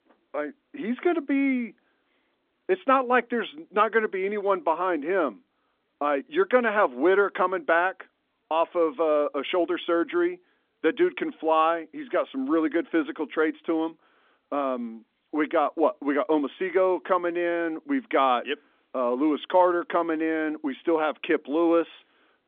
like, he's going to be. It's not like there's not going to be anyone behind him. Uh, you're gonna have Witter coming back off of a, a shoulder surgery. That dude can fly. He's got some really good physical traits to him. Um, we got what we got Omasigo coming in. We've got yep. uh, Lewis Carter coming in. We still have Kip Lewis uh,